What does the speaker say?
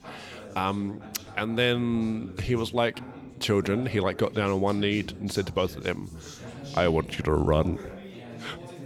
and then he was like, children. He like got down on one knee t- and said to both of them. I want you to run.